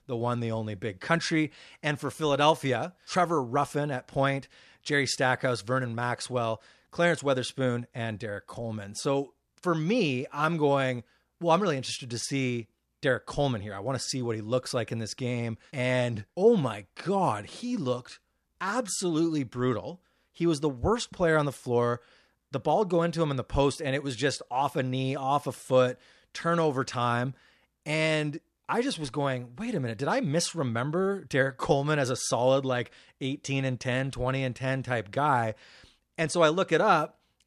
the one, the only big country. And for Philadelphia, Trevor Ruffin at point, Jerry Stackhouse, Vernon Maxwell, Clarence Weatherspoon, and Derek Coleman. So for me, I'm going, well, I'm really interested to see Derek Coleman here. I want to see what he looks like in this game. And oh my God, he looked absolutely brutal. He was the worst player on the floor. The ball go into him in the post and it was just off a knee, off a foot, turnover time. And I just was going, wait a minute, did I misremember Derek Coleman as a solid like 18 and 10, 20 and 10 type guy? And so I look it up,